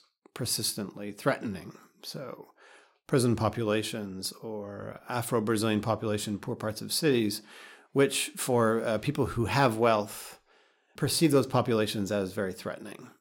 persistently threatening so prison populations or afro-brazilian population poor parts of cities which for uh, people who have wealth perceive those populations as very threatening